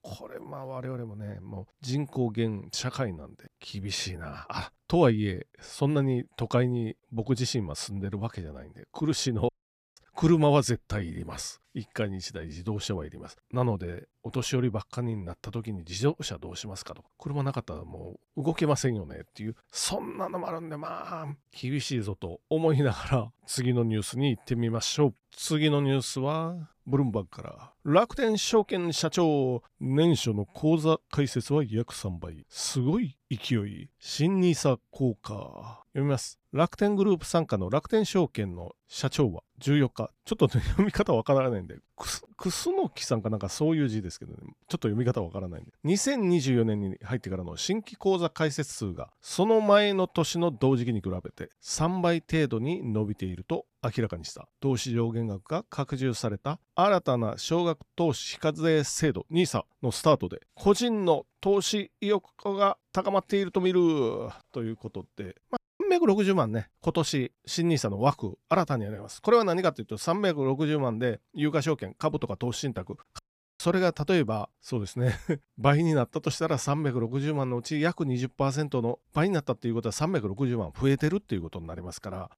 これまあ我々もね、もう人口減社会なんで、厳しいな。とはいえ、そんなに都会に僕自身は住んでるわけじゃないんで、苦しいのはす。車は絶対いります。一回に一台自動車はいります。なので、お年寄りばっかりになった時に自動車どうしますかとか。車なかったらもう動けませんよねっていう、そんなのもあるんで、まあ、厳しいぞと思いながら次のニュースに行ってみましょう。次のニュースは、ブルンバームバックから。楽天証券社長、年初の口座解説は約3倍。すごい勢い。新ニーサ効果。読みます。楽楽天天グループ参加のの証券の社長は14日、ちょっと、ね、読み方わからないんでくすのきさんかなんかそういう字ですけどねちょっと読み方わからないんで2024年に入ってからの新規講座開設数がその前の年の同時期に比べて3倍程度に伸びていると明らかにした投資上限額が拡充された新たな少額投資非課税制度 NISA スタートで個人の投資意欲が高まっていると見るということでまあ360万ね今年新ニーサの枠新たにありますこれは何かというと360万で有価証券株とか投資信託買それが例えばそうですね倍になったとしたら360万のうち約20%の倍になったということは360万増えてるっていうことになりますから